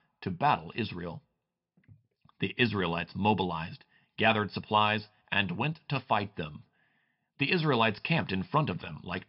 to battle israel the israelites mobilized gathered supplies and went to fight them the israelites camped in front of them like